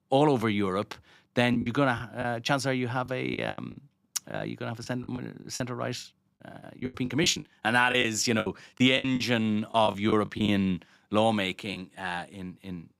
all over Europe, then you're going to uh, chancellor. You have a um, uh, you're going to have a centre right uh, European Commission, and that is you know the engine of European lawmaking uh, in in